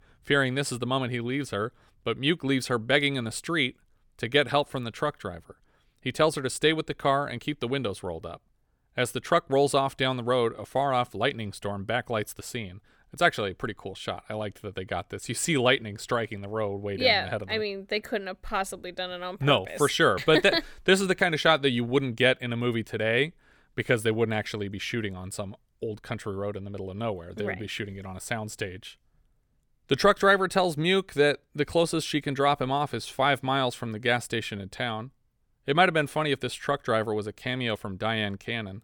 fearing this is the moment he leaves her, but Muke leaves her begging in the street to get help from the truck driver. He tells her to stay with the car and keep the windows rolled up. As the truck rolls off down the road, a far off lightning storm backlights the scene. It's actually a pretty cool shot. I liked that they got this. You see lightning striking the road way yeah, down ahead of them. Yeah, I mean, they couldn't have possibly done it on purpose. No, for sure. But that, this is the kind of shot that you wouldn't get in a movie today. Because they wouldn't actually be shooting on some old country road in the middle of nowhere, they right. would be shooting it on a soundstage. The truck driver tells Muke that the closest she can drop him off is five miles from the gas station in town. It might have been funny if this truck driver was a cameo from Diane Cannon,